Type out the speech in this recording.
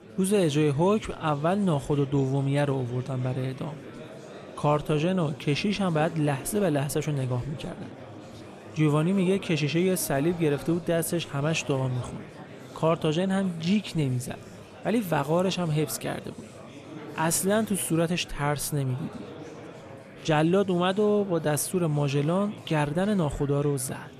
روز اجرای حکم اول ناخود و دومیه رو آوردن برای اعدام کارتاژن و کشیش هم بعد لحظه به لحظه رو نگاه میکردن جوانی میگه کشیشه یه صلیب گرفته بود دستش همش دعا میخوند. کارتاژن هم جیک نمیزد ولی وقارش هم حفظ کرده بود اصلا تو صورتش ترس نمیدیدی جلاد اومد و با دستور ماجلان گردن ناخدا رو